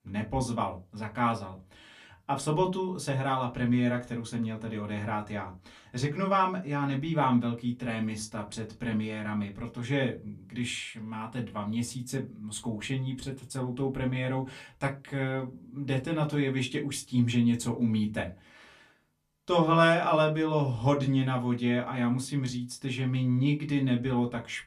nepozval, zakázal. A v sobotu se hrála premiéra, kterou jsem měl tedy odehrát já. Řeknu vám, já nebývám velký trémista před premiérami, protože když máte dva měsíce zkoušení před celou tou premiérou, tak jdete na to jeviště už s tím, že něco umíte. Tohle ale bylo hodně na vodě a já musím říct, že mi nikdy nebylo tak